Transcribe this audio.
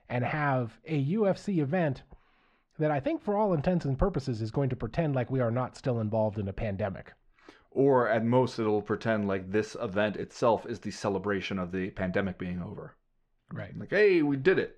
and have a UFC event that I think, for all intents and purposes, is going to pretend like we are not still involved in a pandemic? Or at most, it'll pretend like this event itself is the celebration of the pandemic being over right like hey we did it